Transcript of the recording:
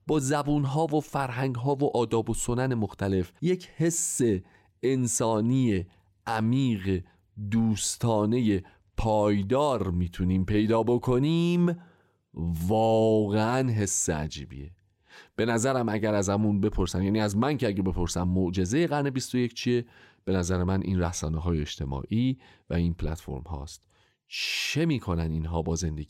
با زبونها و فرهنگها و آداب و سنن مختلف یک حس انسانی عمیق دوستانه پایدار میتونیم پیدا بکنیم واقعا حس عجیبیه به نظرم اگر از امون بپرسن یعنی از من که اگر بپرسم معجزه قرن 21 چیه به نظر من این رسانه های اجتماعی و این پلتفرم هاست چه میکنن اینها با